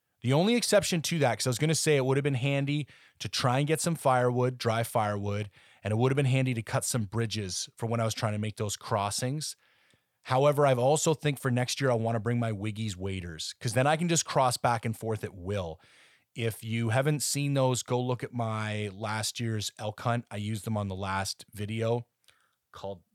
The only exception to that, because I was going to say it would have been handy to try and get some firewood, dry firewood, and it would have been handy to cut some bridges for when I was trying to make those crossings. However, I've also think for next year, I want to bring my Wiggy's waders because then I can just cross back and forth at will. If you haven't seen those, go look at my last year's elk hunt. I used them on the last video called